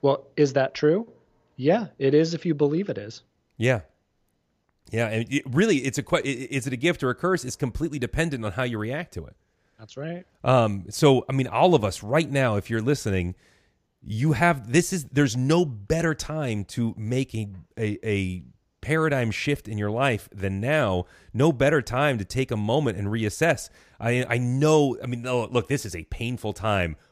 well is that true yeah it is if you believe it is yeah yeah and it really it's a is it a gift or a curse It's completely dependent on how you react to it that's right um, so I mean all of us right now, if you're listening you have this is there's no better time to make a a, a paradigm shift in your life than now, no better time to take a moment and reassess i I know i mean no, look this is a painful time